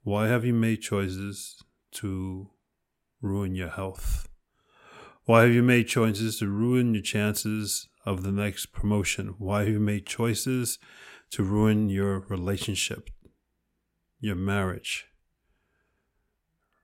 Why have you made choices to ruin your health? Why have you made choices to ruin your chances of the next promotion? Why have you made choices? To ruin your relationship, your marriage,